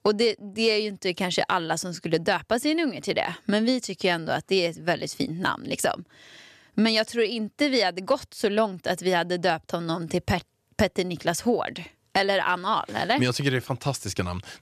Och det, det är ju inte kanske alla som skulle döpa sin unge till det. Men vi tycker ju ändå att det är ett väldigt fint namn. liksom. Men jag tror inte vi hade gått så långt att vi hade döpt honom till Pet- Petter-Niklas Hård. Eller Anna Ahl, eller? Men jag tycker det är fantastiska namn.